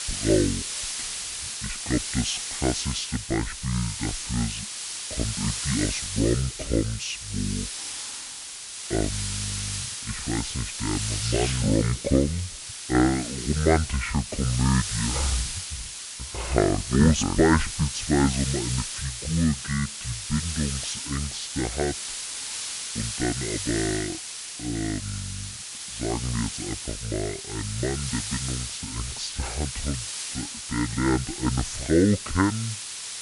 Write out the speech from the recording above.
braucht. Ich glaube, das klassischste Beispiel dafür kommt irgendwie aus Romcoms, wo ähm, ich weiß nicht, der was Mann ist Romcom äh, romantische Komödie, ah, okay, wo es beispielsweise um eine Figur geht, die Bindungsängste hat. Und dann aber ähm, sagen wir jetzt einfach mal: Ein Mann, der Bindungsängste hat und der lernt eine Frau kennen.